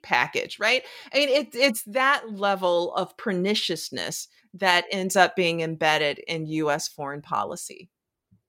package, right? I mean, it, it's that level of perniciousness that ends up being embedded in US foreign policy.